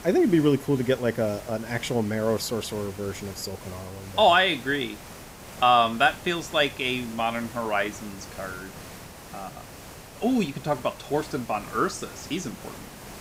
I think it'd be really cool to get, like, a, an actual Marrow Sorcerer version of Sulkanar one day. Oh, I agree. Um, that feels like a Modern Horizons card. Uh, oh, you can talk about Torsten von Ursus. He's important.